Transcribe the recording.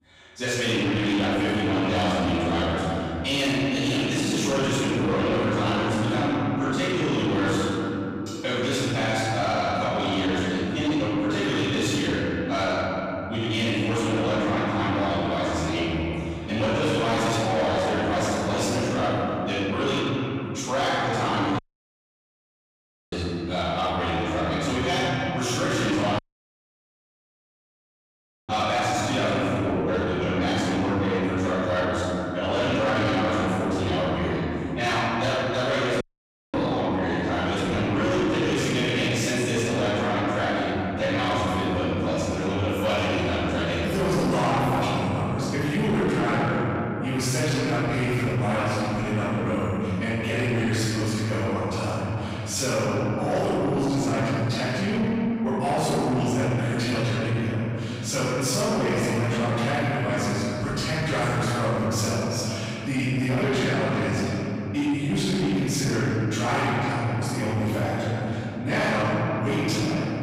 is estimating we're going to need about 51,000 new drivers. And, you know, this is a shortage that's been growing over time, but it's become particularly worse over just the past uh, couple years, beginning particularly this year. Uh, we began enforcement of electronic time logging devices in april and what those devices are is they're devices placed in a truck that really track the time that is uh, operating the truck and so we've had restrictions on uh, back since 2004, where we put a maximum work day in for truck drivers at 11 driving hours in a 14 hour period. Now, that, that regulation was a long period of time, but it's become really particularly significant since this electronic tracking technology has been put in place because there's a little bit of fudging of the numbers, right, Dan? There was a lot of fudging of the numbers. If you were a driver, you essentially got paid for the miles you put in on the road and getting where you're supposed to go on time. So, all the rules designed to protect you. Were also rules that curtailed your income. So, in some ways, the electronic tracking devices protect drivers from themselves. The, the other challenge is. It used to be considered driving time was the only factor. Now wait time